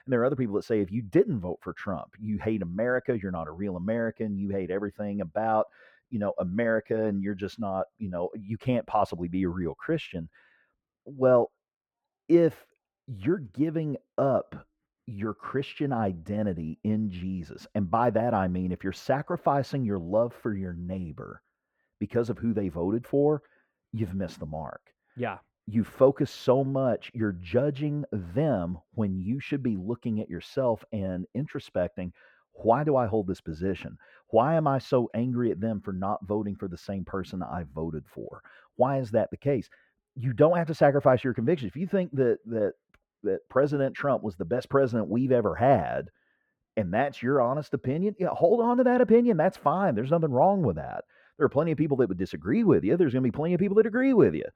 And there are other people that say if you didn't vote for Trump, you hate America. You're not a real American. You hate everything about, you know, America and you're just not, you know, you can't possibly be a real Christian. Well, if you're giving up, your Christian identity in Jesus. And by that, I mean, if you're sacrificing your love for your neighbor because of who they voted for, you've missed the mark. Yeah. You focus so much, you're judging them when you should be looking at yourself and introspecting why do I hold this position? Why am I so angry at them for not voting for the same person that I voted for? Why is that the case? You don't have to sacrifice your conviction. If you think that, that, that president trump was the best president we've ever had and that's your honest opinion yeah, hold on to that opinion that's fine there's nothing wrong with that there are plenty of people that would disagree with you there's going to be plenty of people that agree with you